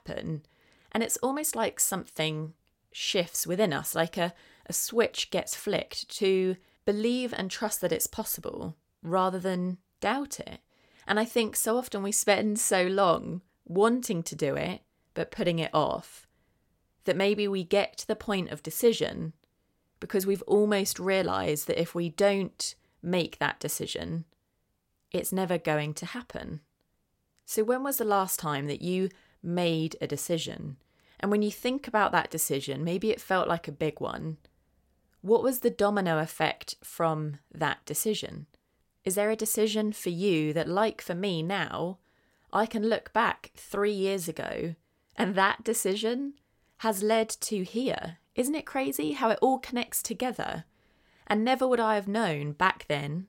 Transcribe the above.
And it's almost like something shifts within us, like a, a switch gets flicked to believe and trust that it's possible rather than doubt it. And I think so often we spend so long wanting to do it, but putting it off, that maybe we get to the point of decision because we've almost realised that if we don't make that decision, it's never going to happen. So, when was the last time that you? Made a decision. And when you think about that decision, maybe it felt like a big one. What was the domino effect from that decision? Is there a decision for you that, like for me now, I can look back three years ago and that decision has led to here? Isn't it crazy how it all connects together? And never would I have known back then